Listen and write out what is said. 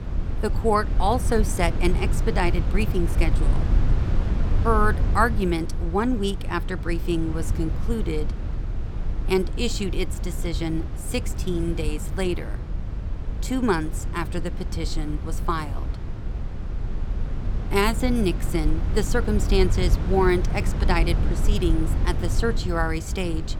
The court also set an expedited briefing schedule, heard argument one week after briefing was concluded. And issued its decision sixteen days later, two months after the petition was filed. As in Nixon, the circumstances warrant expedited proceedings at the certiorari stage,